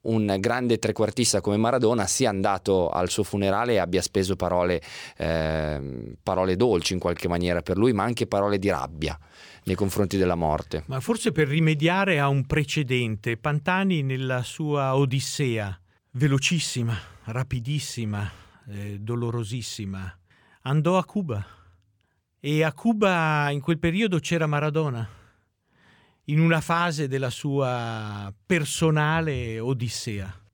un grande trequartista come Maradona sia andato al suo funerale e abbia speso parole, eh, parole dolci in qualche maniera per lui, ma anche parole di rabbia nei confronti della morte. Ma forse per rimediare a un precedente, Pantani nella sua Odissea, velocissima, rapidissima, eh, dolorosissima, andò a Cuba. E a Cuba in quel periodo c'era Maradona in una fase della sua personale odissea.